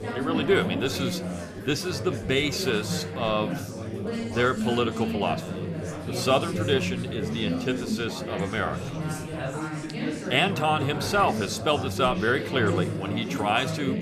They really do. I mean, this is this is the basis of their political philosophy. The Southern tradition is the antithesis of America. Anton himself has spelled this out very clearly when he tries to